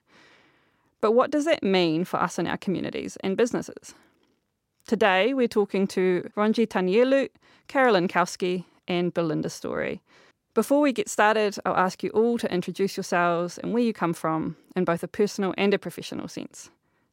But what does that mean for us in our communities and businesses? Today, we're talking to Ronji Tanyelu, Carolyn Kowski, and Belinda Story. Before we get started, I'll ask you all to introduce yourselves and where you come from in both a personal and a professional sense.